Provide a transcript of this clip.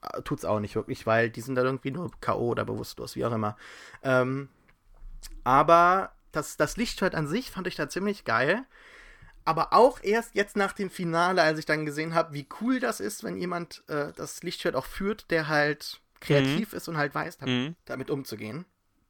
Tut's auch nicht wirklich, weil die sind da irgendwie nur K.O. oder bewusstlos, wie auch immer. Ähm, aber das, das Lichtschwert an sich fand ich da ziemlich geil. Aber auch erst jetzt nach dem Finale, als ich dann gesehen habe, wie cool das ist, wenn jemand äh, das Lichtschwert auch führt, der halt kreativ mhm. ist und halt weiß, da, mhm. damit umzugehen.